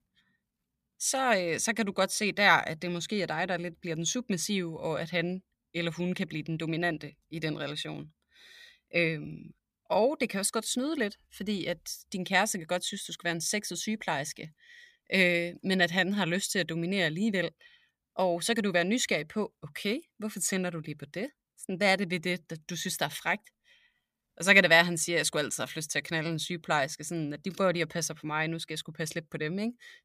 så, øh, så kan du godt se der, at det er måske er dig, der lidt bliver den submissive, og at han eller hun kan blive den dominante i den relation. Øhm, og det kan også godt snyde lidt, fordi at din kæreste kan godt synes, du skal være en sex- og sygeplejerske, øh, men at han har lyst til at dominere alligevel. Og så kan du være nysgerrig på, okay, hvorfor tænder du lige på det? Sådan, hvad er det ved det, du synes, der er frægt? Og så kan det være, at han siger, at jeg skulle altid have lyst til at knalde en sygeplejerske, sådan, at de bør jo lige at passer på mig, og nu skal jeg skulle passe lidt på dem. Ikke?